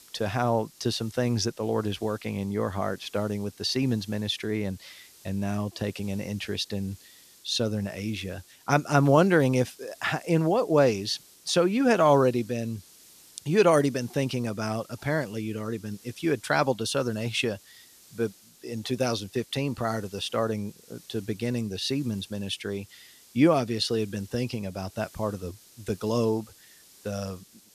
to how to some things that the Lord is working in your heart, starting with the Siemens ministry and and now taking an interest in southern Asia. I'm, I'm wondering if in what ways. So you had already been you had already been thinking about apparently you'd already been if you had traveled to southern asia but in 2015 prior to the starting to beginning the seamans ministry you obviously had been thinking about that part of the the globe the